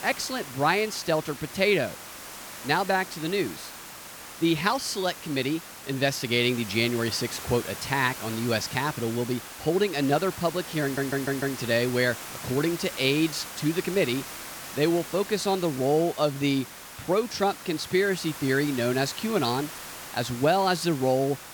excellent Brian Stelter potato. Now back to the news. The House Select Committee investigating the January 6th quote attack on the U.S. Capitol will be holding another public hearing today where, according to aides to the committee, they will focus on the role of the pro Trump conspiracy theory known as QAnon, as well as the role